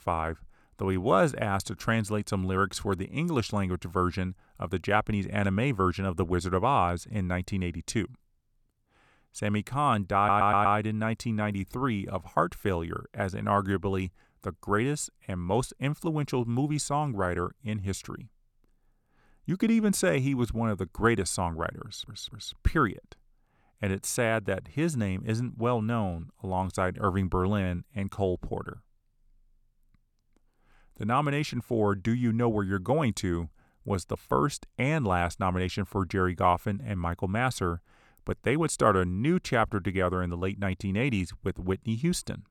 Though he was asked to translate some lyrics for the English language version of the Japanese anime version of The Wizard of Oz in 1982. Sammy Kahn died in 1993 of heart failure as inarguably the greatest and most influential movie songwriter in history. You could even say he was one of the greatest songwriters, period, and it's sad that his name isn't well known alongside Irving Berlin and Cole Porter. The nomination for "Do You Know Where You're Going To" was the first and last nomination for Jerry Goffin and Michael Masser, but they would start a new chapter together in the late 1980s with Whitney Houston.